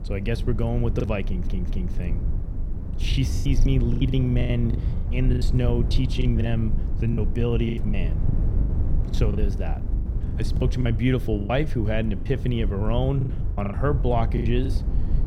So I guess we're going with the Viking thing. She sees me leading men in the snow, teaching them the nobility of man. So there's that. I spoke to my beautiful wife who had an epiphany of her own on her blockages.